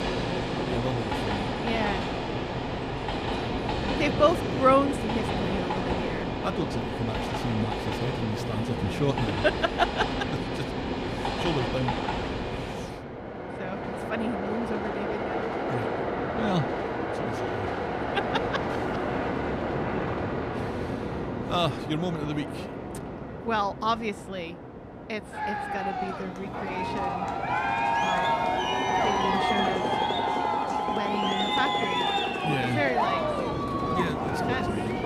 Yeah, Lily was funny. Yeah, they've both grown significantly over the year. I don't think you can actually see Max's head when he stands up and shot now. it's just shoulders down. So it's funny he looms over David now. Right. Well, so does Lily. uh, your moment of the week. Well, obviously it's it's gotta be the recreation of David and Shona's wedding in the factory with yeah. the fairy lights. Yeah, that's gotta be